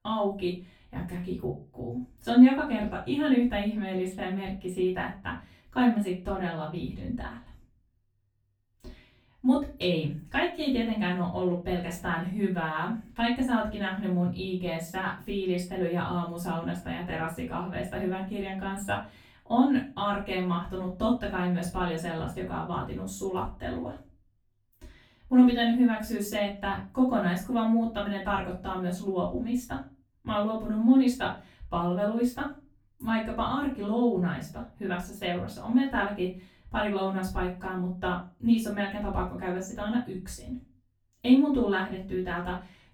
auki ja käki kukkuu. Se on joka kerta ihan yhtä ihmeellistä ja merkki siitä, että kai mä sit todella viihdyn täällä. Mut ei. Kaikki ei tietenkään ole ollut pelkästään hyvää. Vaikka sä ootkin nähnyt mun ig fiilistelyjä ja aamusaunasta ja terassikahveista hyvän kirjan kanssa, on arkeen mahtunut totta kai myös paljon sellaista, joka on vaatinut sulattelua. Mun on pitänyt hyväksyä se, että kokonaiskuvan muuttaminen tarkoittaa myös luopumista. Mä oon luopunut monista palveluista, vaikkapa arkilounaista hyvässä seurassa. On meillä täälläkin pari lounaspaikkaa, mutta niissä on melkeinpä pakko käydä sitä aina yksin. Ei mun tule lähdettyä täältä